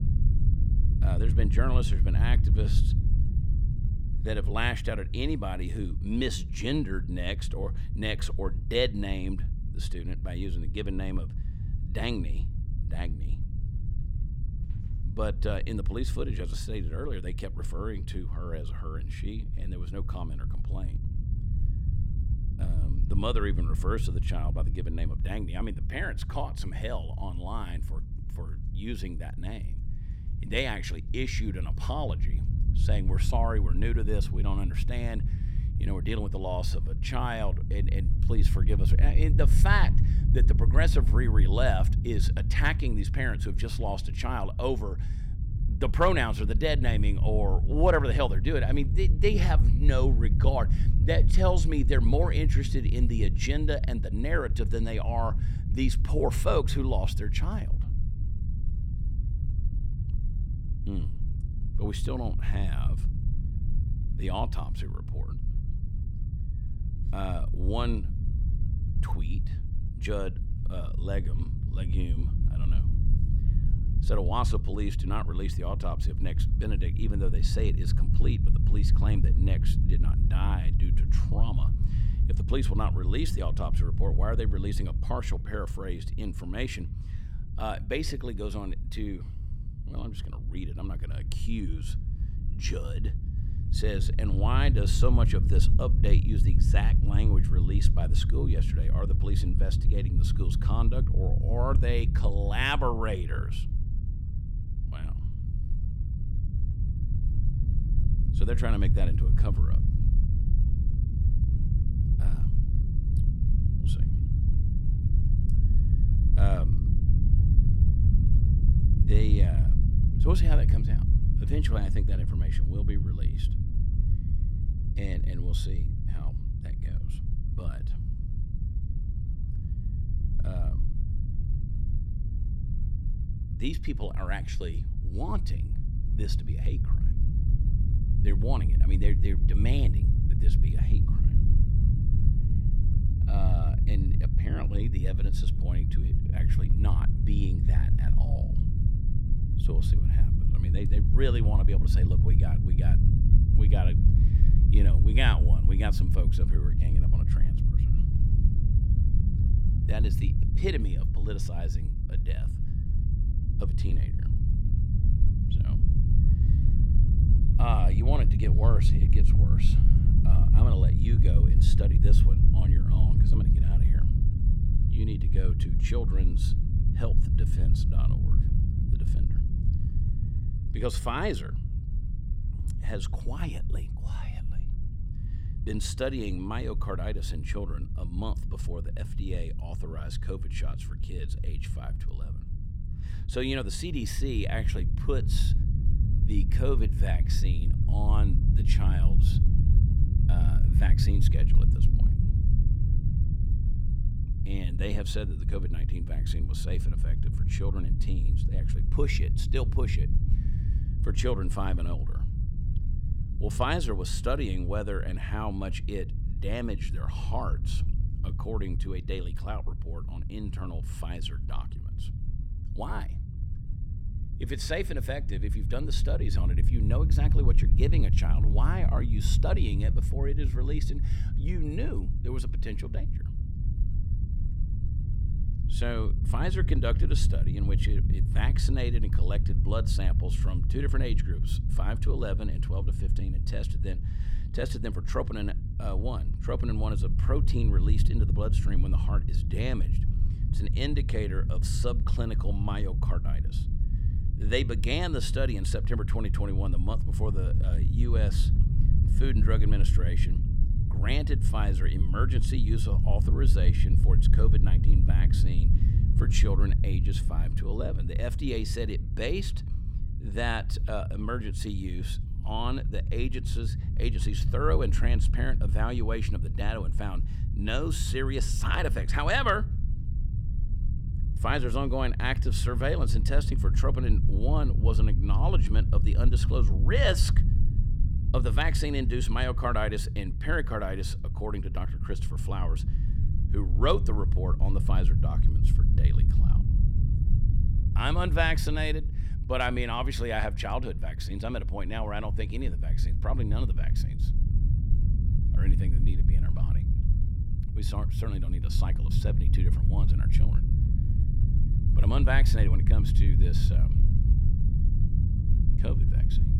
there's been journalists, there's been activists that have lashed out at anybody who misgendered next or next or dead named the student by using the given name of. Dangney, Dangney. But uh, in the police footage, as I stated earlier, they kept referring to her as her and she, and there was no comment or complaint. Um, the mother even refers to the child by the given name of Dangney. I mean, the parents caught some hell online for, for using that name. And they actually issued an apology saying, We're sorry, we're new to this, we don't understand. You know, we're dealing with the loss of a child, and, and please forgive us. And the fact that the progressive re-re left is attacking these parents who have just lost a child over the pronouns or the dead naming or whatever the hell they're doing, I mean, they, they have no regard. That tells me they're more interested in the agenda and the narrative than they are these poor folks who lost their child. Mm. But we still don't have the autopsy report. Uh, one tweet, Judd uh, Legum, Legume, I don't know, said Owasso police do not release the autopsy of Nex Benedict, even though they say it is complete, but the police claim that next did not die due to trauma. If the police will not release the autopsy report, why are they releasing a partial paraphrased information? It uh, basically goes on to, well, I'm just going to read it. I'm not going to accuse Judd. Says, and why does so much of this update use the exact language released by the school yesterday? Are the police investigating the school's conduct or are they collaborators? Wow. So they're trying to make that into a cover up. Um, we'll see. Um, they, uh, so we'll see how that comes out. Eventually, I think that information will be released. And, and we'll see how that goes. but um, these people are actually wanting this to be a hate crime. they're wanting it. i mean, they're, they're demanding that this be a hate crime. Uh, and apparently the evidence is pointing to it actually not being that at all. so we'll see what happens. i mean, they, they really want to be able to say, look, we got, we got, we got a, you know, we got one. We got some folks up here who are ganging up on a trans person. That is the epitome of politicizing a death of a teenager. So, uh, you want it to get worse? It gets worse. Uh, I'm going to let you go and study this one on your own because I'm going to get out of here. You need to go to children'shealthdefense.org, The Defender. Because Pfizer has quietly, quietly, been studying myocarditis in children a month before the FDA authorized COVID shots for kids age 5 to 11. So, you know, the CDC actually puts the COVID vaccine on the child's uh, vaccine schedule at this point. And they have said that the COVID 19 vaccine was safe and effective for children and teens. They actually push it, still push it, for children 5 and older. Well, Pfizer was studying whether and how much it damaged their hearts, according to a daily clout report on internal Pfizer documents. Why? If it's safe and effective, if you've done the studies on it, if you know exactly what you're giving a child, why are you studying it before it is released and you knew there was a potential danger? So Pfizer conducted a study in which it, it vaccinated and collected blood samples from two different age groups, 5 to 11 and 12 to 15 and tested them tested them for troponin uh, 1. Troponin 1 is a protein released into the bloodstream when the heart is damaged. It's an indicator of subclinical myocarditis. They began the study in September 2021, the month before the uh, US Food and Drug Administration Granted Pfizer emergency use authorization for its COVID-19 vaccine for children ages 5 to 11. The FDA said it based that uh, emergency use on the agency's agency's thorough and transparent evaluation of the data and found no serious side effects. However, Pfizer's ongoing active surveillance and testing for troponin 1 was an acknowledgment of the undisclosed risk of the vaccine-induced myocarditis and pericarditis, according to dr. christopher flowers, who wrote the report on the pfizer documents for daily clout. i'm unvaccinated, but i mean, obviously, i have childhood vaccines. i'm at a point now where i don't think any of the vaccines, probably none of the vaccines, are anything that need to be in our body. we certainly don't need a cycle of 72 different ones in our children. but i'm unvaccinated when it comes to this um, covid vaccine.